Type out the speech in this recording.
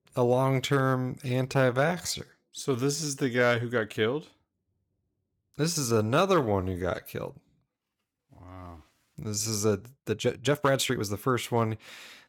a long-term anti-vaxer so this is the guy who got killed. this is another one who got killed. Wow this is a the Je- Jeff Bradstreet was the first one